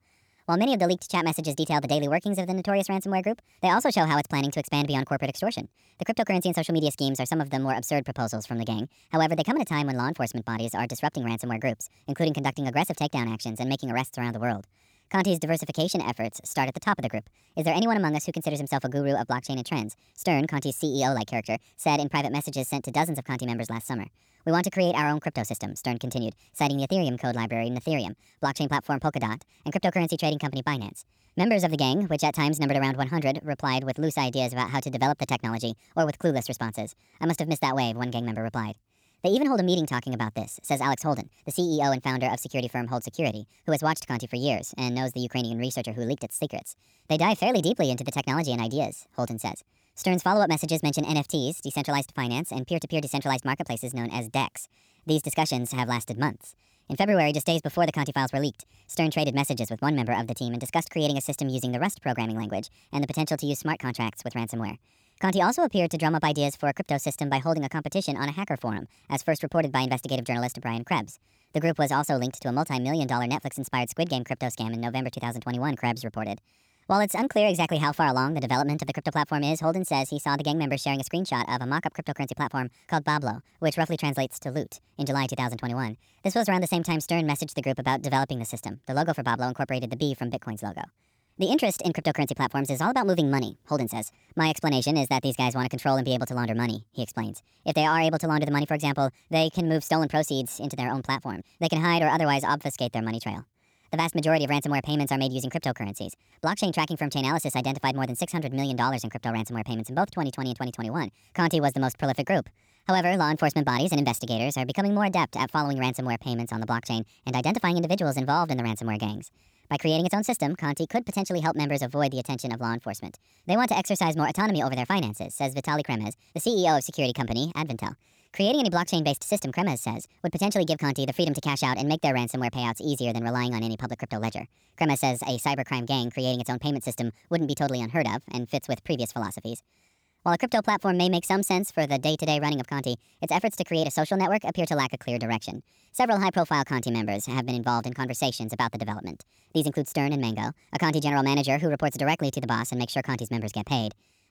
While many of the leaked chat messages detail the daily workings of the notorious ransomware group, they also show how it's planning to expand beyond corporate extortion. The cryptocurrency and social media schemes are some of the more absurd proposals from the gang. However, they come at a time when law enforcement bodies are disrupting ransomware groups, including conducting aggressive takedown actions and making arrests around the world. Conti's diversification efforts start at the top of the group. Is there anyone among us who considers himself a guru of blockchain and trends? Stern, Conti's CEO like character, said in private messages sent to dozens of Conti members last summer. We want to create our own crypto system, Stern continued, citing the Ethereum code library in Ethereum, blockchain platform Polkadot, and cryptocurrency trading company Binance. Members of the gang, which at times numbered around 100, replied with loose ideas about how to develop the technology or with clueless responses. I must have missed that wave, one gang member replied. They even hold a meeting talking about this, says Alex Holden, the CEO and founder of security firm Hold Security, who has watched Conti for years and knows the Ukrainian researcher who leaked its secrets. They dive fairly deeply into the technology and ideas, Holden says. Stern's follow-up messages mention NFTs, decentralized finance, and peer-to-peer decentralized marketplaces known as DEX. These discussions have lasted months. In February, just days before the Conti files were leaked, Stern traded messages with one member of the team and discussed creating a system using the Rust programming language and the potential to use smart contracts with ransomware. Conti also appeared to drum up ideas for a crypto system by holding a competition on a hacker forum, as first reported by investigative journalist Brian Krebs. The group was also linked to a multi million dollar Netflix inspired Squid Game crypto scam in November 2021, Krebs reported. While it's unclear exactly how far along the development of the crypto platform is, Holden says he saw the gang members sharing a screenshot of a mock up cryptocurrency platform called Bablo, which roughly translates to loot, in July 2021. This was around the same time Stern messaged the group about developing the system. The logo for Bablo incorporated the B from Bitcoin's logo. The interest in cryptocurrency platforms is all about moving money, Holden says. My explanation is that these guys want to control and be able to launder money, he explains. If they are able to launder the money, for example, they can move stolen proceeds into their own platform. They can hide or otherwise obfuscate their money trail. The vast majority of ransomware payments are made using cryptocurrencies. Blockchain tracking firm Chainalysis identified more than $600 million in crypto ransomware payments in both 2020 and 2021. Conti was the most prolific group. However, law enforcement bodies and investigators are becoming more adept at following ransomware payments on the blockchain and identifying individuals involved in the ransomware gangs. By creating its own system, Conti could potentially help members avoid the attention of law enforcement. They want to exercise more autonomy over their finances, says Vitali Kremes, the CEO of security company, Adventel. Creating any blockchain based system, Kremas says, would potentially give Conti the freedom to cash out and make their ransomware payouts easier than relying on any public crypto ledger. Kremes says a cybercrime gang creating its own payment system wouldn't be totally unheard of and fits with previous philosophies. While a crypto platform may make some sense for the day to day running of Conti, its efforts to create a social network appear to lack a clear direction several high-profile conti members have been involved in conversations about the development these include stern and mango a conti general manager who reports directly to the boss and makes sure conti's members get paid